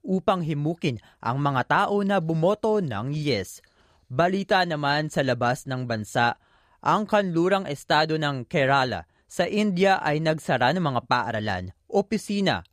upang himukin ang mga tao na bumoto ng yes. Balita naman sa labas ng bansa. Ang kanlurang estado ng Kerala sa India ay nagsara ng mga paaralan, opisina